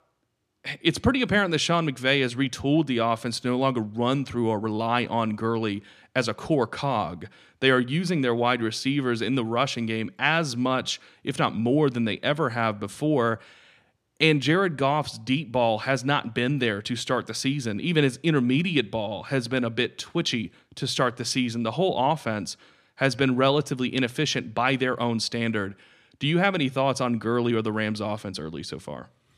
it's pretty apparent that Sean McVay has retooled the offense to no longer run through or rely on Gurley as a core cog. They are using their wide receivers in the rushing game as much, if not more, than they ever have before. And Jared Goff's deep ball has not been there to start the season. Even his intermediate ball has been a bit twitchy to start the season. The whole offense has been relatively inefficient by their own standard. Do you have any thoughts on Gurley or the Rams' offense early so far?